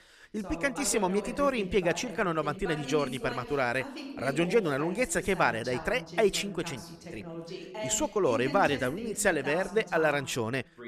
il piccantissimo mietitore impiega circa una novantina di giorni per maturare, raggiungendo una lunghezza che varia dai 3 ai 5 cm. Il suo colore varia da un iniziale verde all'arancione,